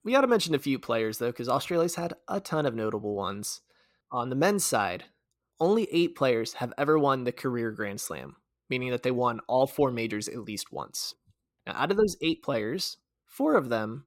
We ought to mention a few players though, because Australia's had a ton of notable ones. On the men's side, only eight players have ever won the career Grand Slam, meaning that they won all four majors at least once. Now, out of those eight players, four of them